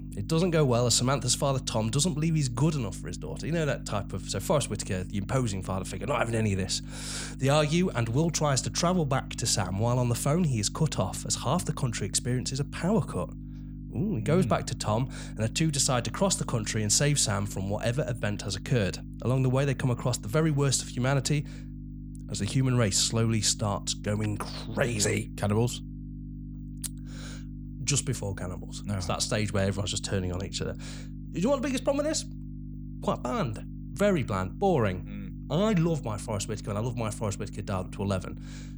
It doesn't go well, as Samantha's father Tom doesn't believe he's good enough for his daughter. You know that type of so Forrest Whitaker, the imposing father figure, not having any of this. They argue, and Will tries to travel back to Sam. While on the phone, he is cut off, as half the country experiences a power cut. He yeah. goes back to Tom, and the two decide to cross the country and save Sam from whatever event has occurred. Along the way, they come across the very worst of humanity. As the human race slowly starts going crazy, cannibals—just before cannibals—it's no. that stage where everyone's just turning on each other. You you know what the biggest problem with this? Quite bland, very bland, boring. Mm. I love my Forest Whitaker, and I love my Forest Whitaker. dialed up to eleven,